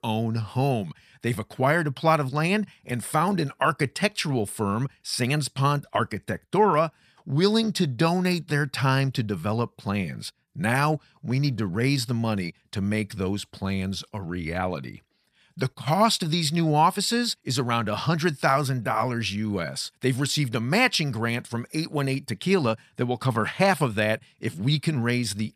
own home. They've acquired a plot of land and found an architectural firm, Sanspont Architectura, willing to donate their time to develop plans. Now we need to raise the money to make those plans a reality. The cost of these new offices is around $100,000 US. They've received a matching grant from 818 Tequila that will cover half of that if we can raise the